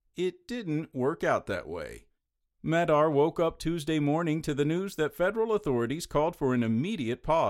It didn't work out that way. Madar woke up Tuesday morning to the news that federal authorities called for an immediate